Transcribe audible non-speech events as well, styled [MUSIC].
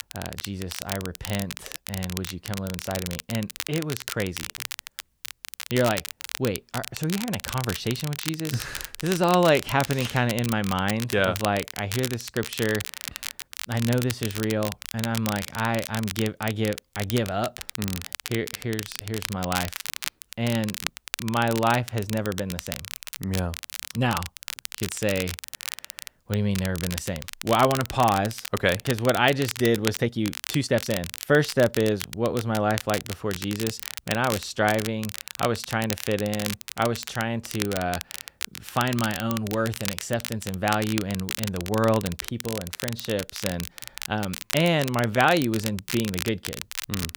Jesus, I repent. And would you come live inside of me? And it was crazy. You're like, wait are, so are you having a conversation with jesus [LAUGHS] this is all like happening kind of in my mind yeah. of like i hear this scripture i know this is real and i'm like i I'm give i give i give up mm. Here, here's, here's my life and my life has never been the same yeah now you could say what do you mean never been the same well i want to pause okay because what i just did was take you two steps in first step is what was my life like before jesus man i was striving I was trying to fit in. I was trying to uh, find my own worth and acceptance and value in in the world and people and friendships and um, and my value was in being the good kid.